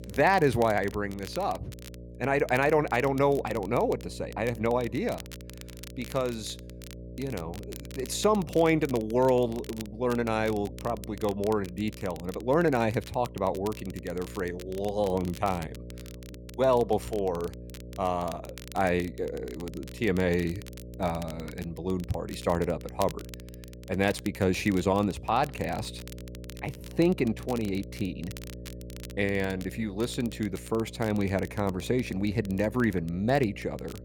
that is why I bring this up. And I and I don't I don't know I don't know what to say I have no idea because you know at some point in the world learn and I will probably go more into detail on it but Lern and I have talked about working together for a long time well before uh, I uh, with the TMA uh, and balloon party started up at Hubbard and that's because she was on this podcast I think in 2018. And if you listen to the first time we had a conversation, we had never even met each other